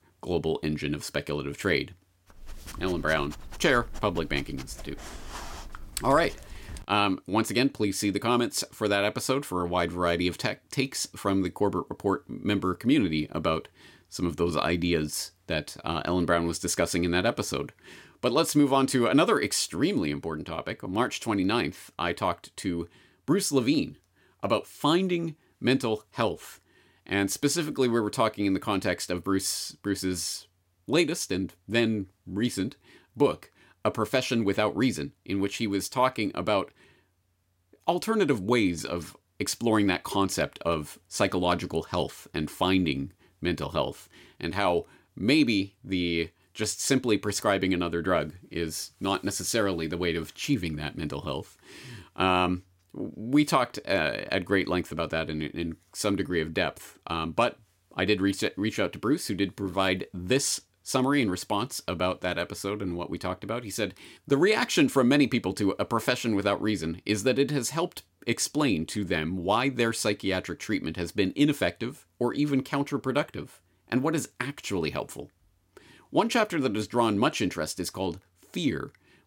global engine of speculative trade. Ellen Brown, Chair, Public Banking Institute. All right. Um, once again please see the comments for that episode for a wide variety of tech takes from the corbett report member community about some of those ideas that uh, ellen brown was discussing in that episode but let's move on to another extremely important topic on march 29th i talked to bruce levine about finding mental health and specifically we were talking in the context of bruce, bruce's latest and then recent book a profession without reason in which he was talking about alternative ways of exploring that concept of psychological health and finding mental health and how maybe the just simply prescribing another drug is not necessarily the way of achieving that mental health um, we talked uh, at great length about that in, in some degree of depth um, but i did reach, reach out to bruce who did provide this Summary and response about that episode and what we talked about. He said, The reaction from many people to A Profession Without Reason is that it has helped explain to them why their psychiatric treatment has been ineffective or even counterproductive, and what is actually helpful. One chapter that has drawn much interest is called Fear,